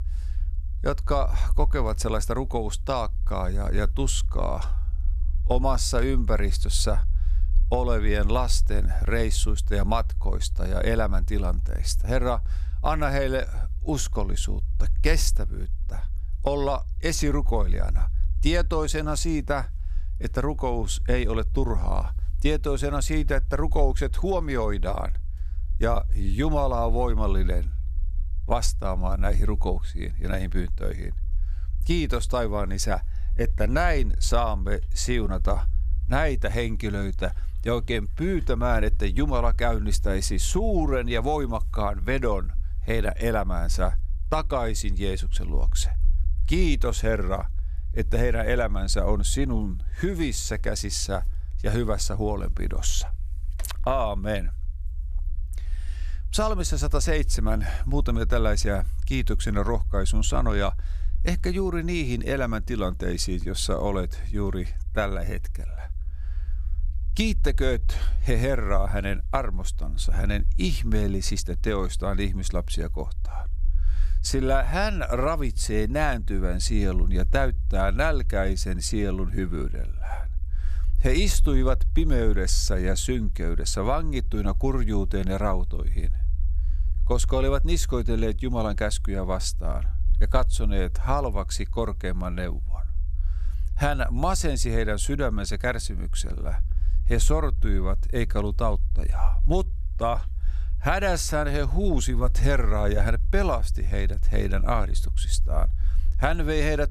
jotka kokevat sellaista rukoustaakkaa ja, ja tuskaa omassa ympäristössä, olevien lasten reissuista ja matkoista ja elämäntilanteista. Herra, anna heille uskollisuutta, kestävyyttä, olla esirukoilijana, tietoisena siitä, että rukous ei ole turhaa. Tietoisena siitä, että rukoukset huomioidaan ja Jumala on voimallinen vastaamaan näihin rukouksiin ja näihin pyyntöihin. Kiitos taivaan Isä, että näin saamme siunata näitä henkilöitä, ja oikein pyytämään, että Jumala käynnistäisi suuren ja voimakkaan vedon heidän elämäänsä takaisin Jeesuksen luokse. Kiitos Herra, että heidän elämänsä on sinun hyvissä käsissä ja hyvässä huolenpidossa. Aamen. Salmissa 107, muutamia tällaisia kiitoksen ja rohkaisun sanoja, ehkä juuri niihin elämäntilanteisiin, jossa olet juuri tällä hetkellä. Kiittäkööt he Herraa hänen armostansa, hänen ihmeellisistä teoistaan ihmislapsia kohtaan, sillä hän ravitsee nääntyvän sielun ja täyttää nälkäisen sielun hyvyydellään. He istuivat pimeydessä ja synkeydessä vangittuina kurjuuteen ja rautoihin, koska olivat niskoitelleet Jumalan käskyjä vastaan ja katsoneet halvaksi korkeimman neuvon. Hän masensi heidän sydämensä kärsimyksellä he sortuivat eikä ollut auttaja. Mutta hädässään he huusivat Herraa ja hän pelasti heidät heidän ahdistuksistaan. Hän vei